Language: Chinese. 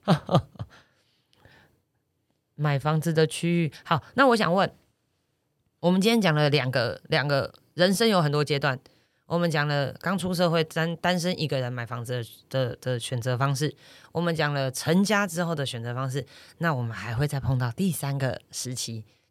买房子的区域？好，那我想问，我们今天讲了两个，两个人生有很多阶段。我们讲了刚出社会单单身一个人买房子的的,的选择方式，我们讲了成家之后的选择方式，那我们还会再碰到第三个时期